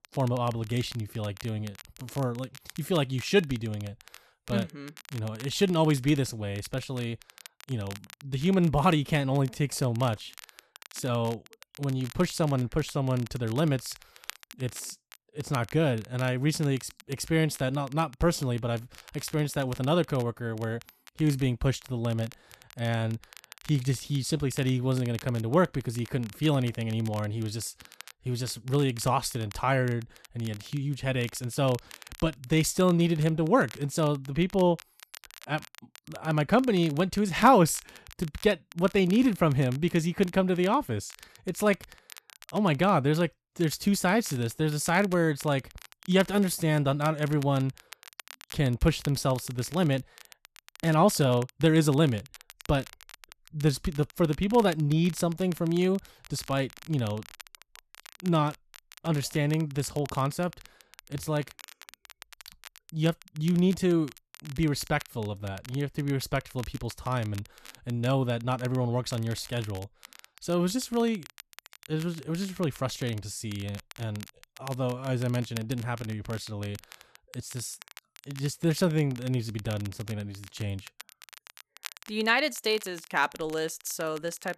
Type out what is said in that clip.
form of obligation you feel like doing it for like you feel like you should be doing it but you know it shouldn't always be this way especially you know the human body can't only take so much so when you push someone and push someone to their limits it's it's not good and i recently ex- experienced that not not personally but i've experienced that with another coworker where he was being pushed to the limit and he just he simply said he wasn't going to come into work because he couldn't feel anything anymore and he was just he was just really exhausted and tired, and he had huge headaches. And so, but they still needed him to work. And so the people at my company went to his house to get what they needed from him because he couldn't come to the office. It's like, oh my God, there's like there's two sides to this. There's a side where it's like you have to understand that not everyone can push themselves to this limit, and also there is a limit. But there's the for the people that need something from you, despite you know. Not understanding this whole concept, it's like you have you need to be respectful of that. You have to be respectful of people's time and and know that not everyone works on your schedule. So it was just really, it was it was just really frustrating to see. And although as I mentioned, it didn't happen to you personally, it's just it just there's something that needs to be done something that needs to change. The United States is capitalist, so this